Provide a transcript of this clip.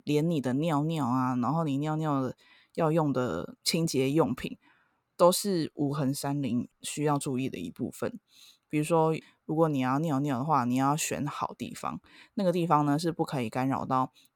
连你的尿尿啊，然后你尿尿的要用的清洁用品，都是无痕山林需要注意的一部分。比如说，如果你要尿尿的话，你要选好地方。那个地方呢，是不可以干扰到